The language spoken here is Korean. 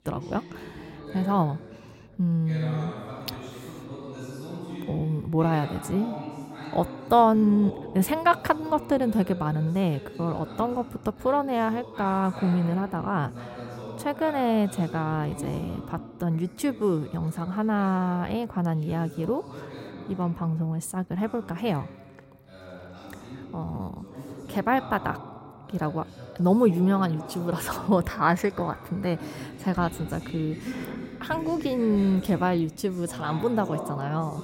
그래서, 음, 뭐, 뭐라 해야 되지? 어떤, 생각한 것들은 되게 많은데 그걸 어떤 것부터 풀어내야 할까 고민을 하다가 최근에 제가 이제 봤던 유튜브 영상 하나에 관한 이야기로 이번 방송을 시작을 해볼까 해요. 어, 개발바닥이라고, 하... 너무 유명한 유튜브라서 다 아실 것 같은데, 제가 진짜 그, 한국인 개발 유튜브 잘안 본다고 했잖아요.